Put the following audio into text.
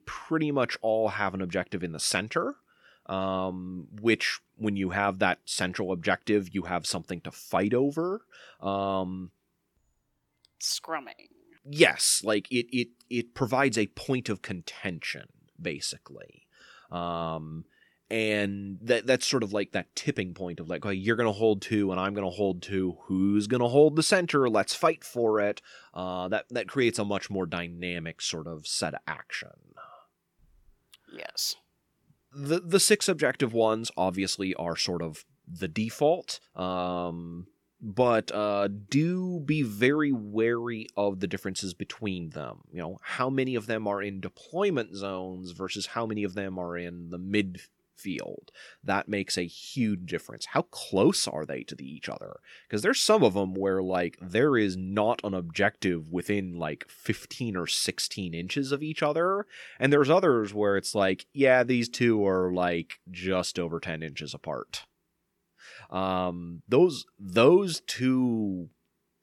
pretty much all have an objective in the center. Um, which when you have that central objective, you have something to fight over. Um, scrumming. Yes, like it it it provides a point of contention basically. Um and that that's sort of like that tipping point of like oh, you're gonna hold two and I'm gonna hold two. Who's gonna hold the center? Let's fight for it. Uh, that that creates a much more dynamic sort of set of action. Yes, the the six objective ones obviously are sort of the default, um, but uh, do be very wary of the differences between them. You know how many of them are in deployment zones versus how many of them are in the mid field. That makes a huge difference. How close are they to the each other? Because there's some of them where like there is not an objective within like 15 or 16 inches of each other. And there's others where it's like, yeah, these two are like just over 10 inches apart. Um, those those two